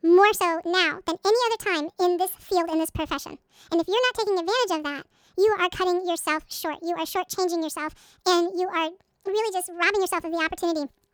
more so now than any other time in this field, in this profession. And if you're not taking advantage of that, you are cutting yourself short. You are shortchanging yourself and you are really just robbing yourself of the opportunity.